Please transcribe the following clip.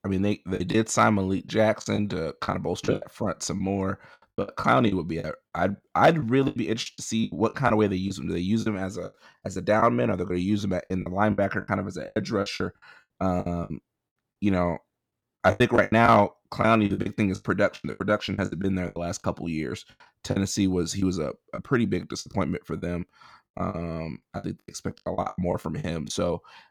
I mean, they they did sign Malik Jackson to kind of bolster yep. that front some more. But Clowney would be a would I'd, I'd really be interested to see what kind of way they use him. Do they use him as a as a downman? Or are they going to use him at, in the linebacker, kind of as an edge rusher? Um, you know, I think right now, Clowney, the big thing is production. The production hasn't been there the last couple of years. Tennessee was he was a, a pretty big disappointment for them. Um, I think they expected a lot more from him. So